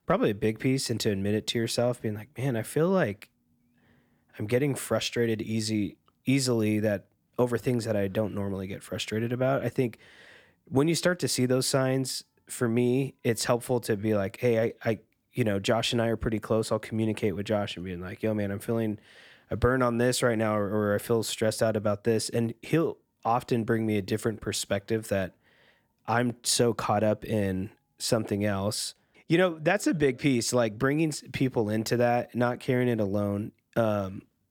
probably a big piece. And to admit it to yourself, being like, man, I feel like I'm getting frustrated easy, easily that over things that I don't normally get frustrated about. I think when you start to see those signs, for me, it's helpful to be like, hey, I, I you know, Josh and I are pretty close. I'll communicate with Josh and being like, yo, man, I'm feeling a burn on this right now, or, or I feel stressed out about this. And he'll often bring me a different perspective that, I'm so caught up in something else. You know, that's a big piece. Like bringing people into that, not carrying it alone um,